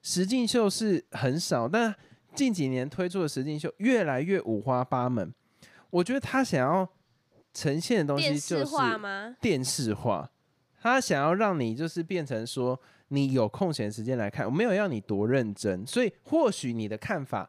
十进秀是很少，但近几年推出的十进秀越来越五花八门。我觉得他想要。呈现的东西就是电视化，他想要让你就是变成说，你有空闲时间来看，我没有要你多认真，所以或许你的看法